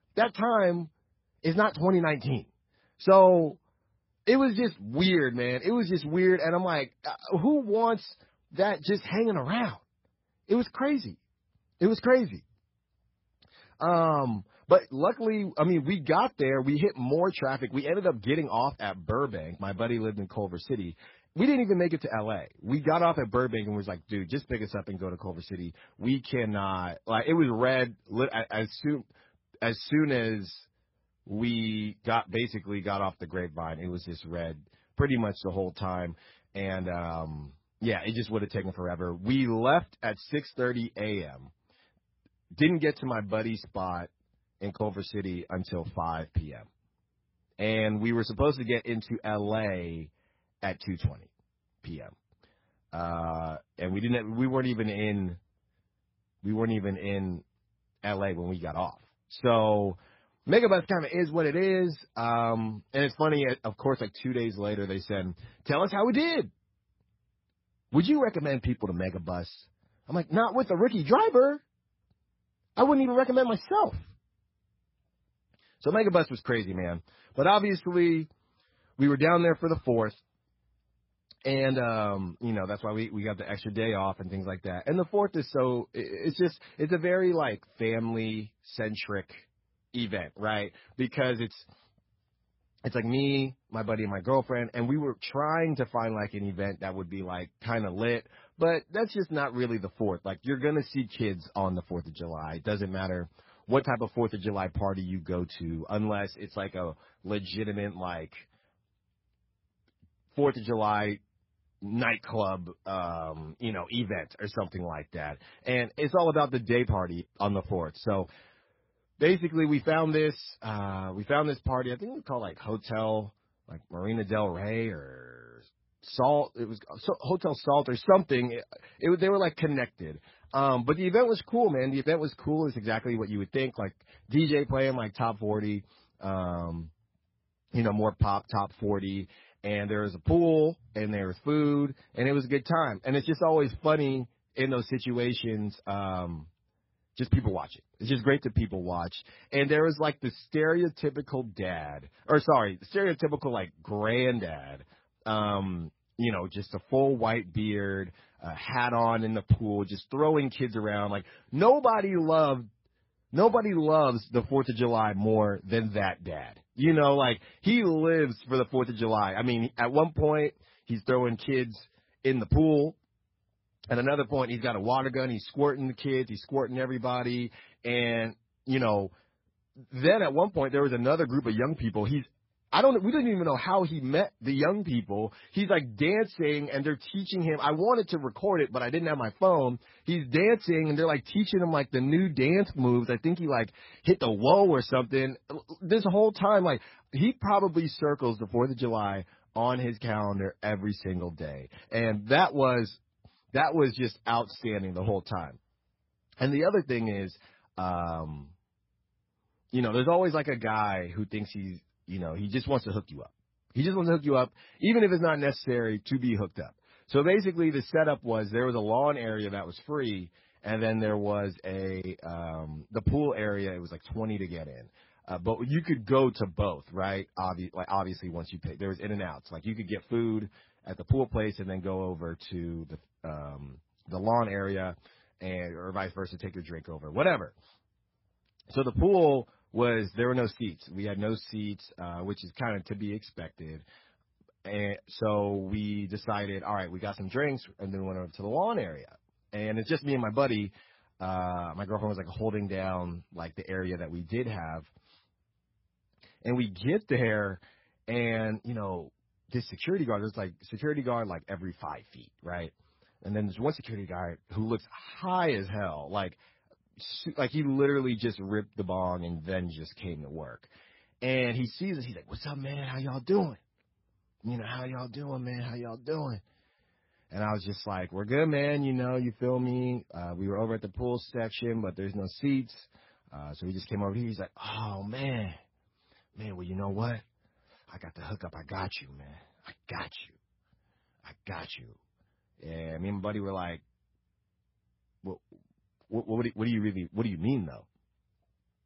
That time is not 2019. So it was just weird, man. It was just weird and I'm like, who wants that just hanging around? It was crazy. It was crazy. Um but luckily, I mean we got there, we hit more traffic. We ended up getting off at Burbank. My buddy lived in Culver City. We didn't even make it to LA. We got off at Burbank and was like, "Dude, just pick us up and go to Culver City." We cannot. Like it was red as soon as, soon as we got basically got off the Grapevine. It was just red pretty much the whole time and um, yeah, it just would have taken forever. We left at 6:30 a.m. didn't get to my buddy's spot in Culver City until five PM, and we were supposed to get into LA at two twenty PM, uh, and we didn't. We weren't even in. We weren't even in LA when we got off. So, Megabus kind of is what it is. Um, and it's funny, of course. Like two days later, they said, "Tell us how we did. Would you recommend people to Megabus?" I'm like, "Not with a rookie driver. I wouldn't even recommend myself." So Megabus was crazy, man. But obviously, we were down there for the fourth. And um, you know, that's why we we got the extra day off and things like that. And the fourth is so it's just, it's a very like family centric event, right? Because it's it's like me, my buddy, and my girlfriend, and we were trying to find like an event that would be like kind of lit, but that's just not really the fourth. Like you're gonna see kids on the fourth of July. It doesn't matter. What type of fourth of July party you go to, unless it's like a legitimate like Fourth of July nightclub um, you know, event or something like that. And it's all about the day party on the fourth. So basically we found this, uh we found this party, I think we call like hotel, like Marina Del Rey or Salt. It was hotel salt or something. It, it they were like connected, um, but the event was cool, man. The event was cool. It's exactly what you would think. Like DJ playing like top forty, um you know, more pop top forty. And there was a pool, and there was food, and it was a good time. And it's just always funny in those situations. um Just people watching. It's just great to people watch. And there was like the stereotypical dad, or sorry, stereotypical like granddad um you know just a full white beard a uh, hat on in the pool just throwing kids around like nobody loved nobody loves the Fourth of July more than that dad you know like he lives for the Fourth of July I mean at one point he's throwing kids in the pool at another point he's got a water gun he's squirting the kids he's squirting everybody and you know then at one point there was another group of young people he's I don't we didn't even know how he met the young people. He's like dancing and they're teaching him. I wanted to record it but I didn't have my phone. He's dancing and they're like teaching him like the new dance moves. I think he like hit the whoa or something this whole time like he probably circles the 4th of July on his calendar every single day. And that was that was just outstanding the whole time. And the other thing is um you know there's always like a guy who thinks he's you know, he just wants to hook you up. He just wants to hook you up, even if it's not necessary to be hooked up. So basically, the setup was there was a lawn area that was free, and then there was a um the pool area. It was like twenty to get in, uh, but you could go to both, right? Obvi- like obviously, once you pay, there was in and outs. Like you could get food at the pool place and then go over to the um the lawn area, and or vice versa, take your drink over, whatever. So the pool was there were no seats we had no seats uh, which is kind of to be expected and so we decided all right we got some drinks and then we went over to the lawn area and it's just me and my buddy uh, my girlfriend was like holding down like the area that we did have and we get there and you know this security guard there's like security guard like every five feet right and then there's one security guard who looks high as hell like like he literally just ripped the bong and then just came to work, and he sees us. He's like, "What's up, man? How y'all doing? You know how y'all doing, man? How y'all doing?" And I was just like, "We're good, man. You know, you feel me? Uh, we were over at the pool section, but there's no seats, uh, so we just came over here." He's like, "Oh man, man. Well, you know what? I got the hookup. I got you, man. I got you. I got you." And me and my buddy were like, "What?" Well, what, what, what do you really what do you mean though?